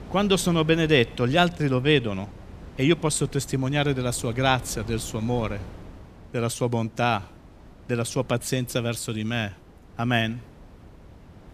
Quando sono benedetto, gli altri lo vedono e io posso testimoniare della sua grazia, del suo amore, della sua bontà, della sua pazienza verso di me. Amen.